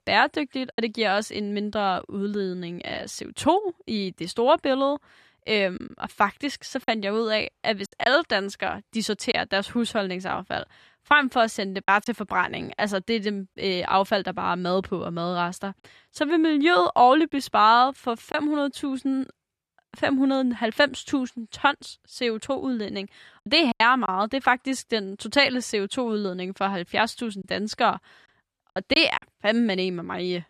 bæredygtigt, og det giver også en mindre udledning af CO2 i det store billede. Og faktisk så fandt jeg ud af, at hvis alle danskere de sorterer deres husholdningsaffald, frem for at sende det bare til forbrænding, altså det er det affald, der bare er mad på og madrester, så vil miljøet årligt besparet for 500.000. 590.000 tons CO2-udledning. Og det er herre meget. Det er faktisk den totale CO2-udledning for 70.000 danskere. Og det er fandme en med mig